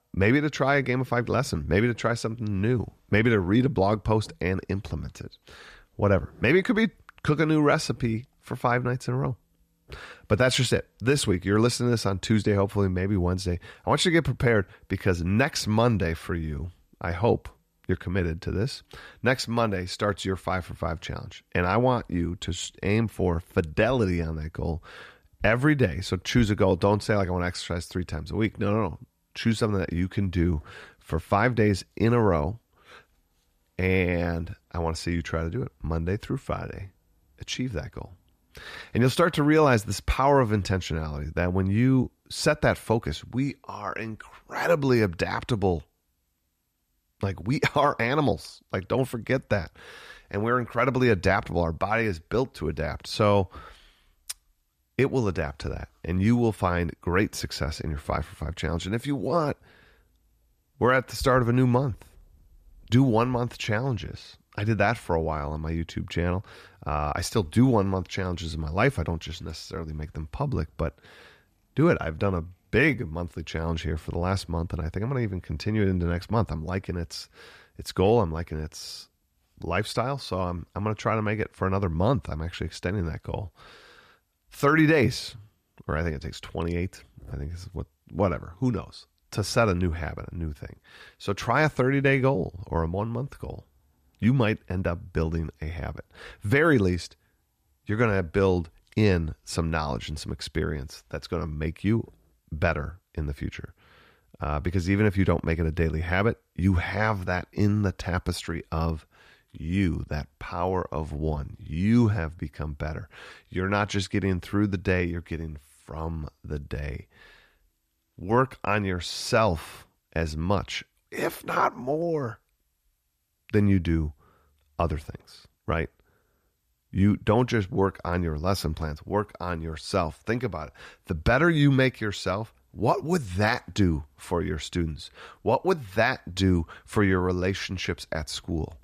Maybe to try a gamified lesson. Maybe to try something new. Maybe to read a blog post and implement it. Whatever. Maybe it could be cook a new recipe for five nights in a row. But that's just it. This week, you're listening to this on Tuesday, hopefully, maybe Wednesday. I want you to get prepared because next Monday for you, I hope you're committed to this. Next Monday starts your five for five challenge. And I want you to aim for fidelity on that goal every day. So choose a goal. Don't say, like, I want to exercise three times a week. No, no, no. Choose something that you can do for five days in a row. And I want to see you try to do it Monday through Friday. Achieve that goal. And you'll start to realize this power of intentionality that when you set that focus, we are incredibly adaptable. Like we are animals. Like, don't forget that. And we're incredibly adaptable. Our body is built to adapt. So. It will adapt to that, and you will find great success in your five for five challenge. And if you want, we're at the start of a new month. Do one month challenges. I did that for a while on my YouTube channel. Uh, I still do one month challenges in my life. I don't just necessarily make them public, but do it. I've done a big monthly challenge here for the last month, and I think I'm going to even continue it into next month. I'm liking its, its goal, I'm liking its lifestyle, so I'm, I'm going to try to make it for another month. I'm actually extending that goal. Thirty days, or I think it takes twenty-eight. I think it's what, whatever. Who knows? To set a new habit, a new thing. So try a thirty-day goal or a one-month goal. You might end up building a habit. Very least, you're going to build in some knowledge and some experience that's going to make you better in the future. Uh, because even if you don't make it a daily habit, you have that in the tapestry of. You, that power of one, you have become better. You're not just getting through the day, you're getting from the day. Work on yourself as much, if not more, than you do other things, right? You don't just work on your lesson plans, work on yourself. Think about it. The better you make yourself, what would that do for your students? What would that do for your relationships at school?